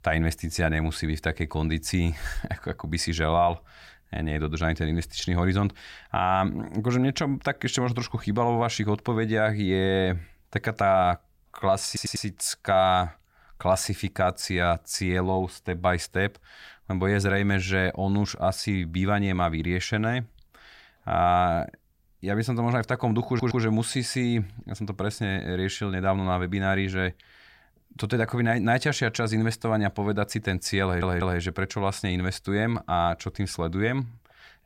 tá investícia nemusí byť v takej kondícii, ako, ako by si želal. Nie je dodržaný ten investičný horizont. A akože niečo, tak ešte možno trošku chýbalo vo vašich odpovediach, je taká tá klasická klasifikácia cieľov step by step. lenbo je zrejme, že on už asi bývanie má vyriešené. A ja by som to možno aj v takom duchu, že musí si, ja som to presne riešil nedávno na webinári, že... Toto je najťažšia časť investovania, povedať si ten cieľ, hej, že prečo vlastne investujem a čo tým sledujem,